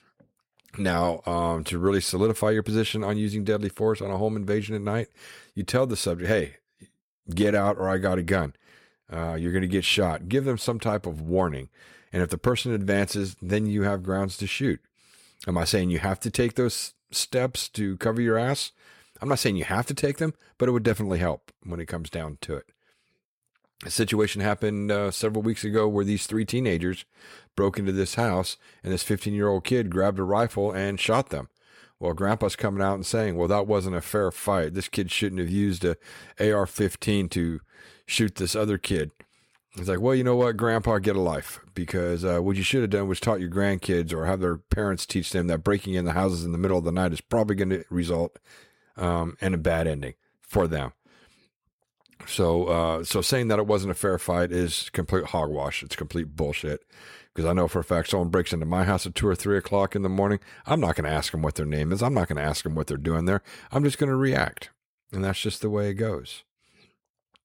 now, um, to really solidify your position on using deadly force on a home invasion at night, you tell the subject, hey, get out or i got a gun. Uh, you're going to get shot. give them some type of warning. and if the person advances, then you have grounds to shoot. Am I saying you have to take those steps to cover your ass? I'm not saying you have to take them, but it would definitely help when it comes down to it. A situation happened uh, several weeks ago where these three teenagers broke into this house and this 15 year old kid grabbed a rifle and shot them. Well, grandpa's coming out and saying, well, that wasn't a fair fight. This kid shouldn't have used an AR 15 to shoot this other kid. He's like, well, you know what, Grandpa, get a life. Because uh, what you should have done was taught your grandkids, or have their parents teach them that breaking in the houses in the middle of the night is probably going to result um, in a bad ending for them. So, uh, so saying that it wasn't a fair fight is complete hogwash. It's complete bullshit. Because I know for a fact, someone breaks into my house at two or three o'clock in the morning. I'm not going to ask them what their name is. I'm not going to ask them what they're doing there. I'm just going to react, and that's just the way it goes.